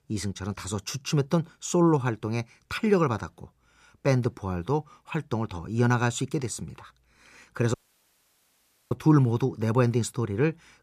이승철은 다소 주춤했던 솔로 활동에 탄력을 받았고 밴드 부활도 활동을 더 이어나갈 수 있게 됐습니다. 그래서 둘 모두 네버엔딩 스토리를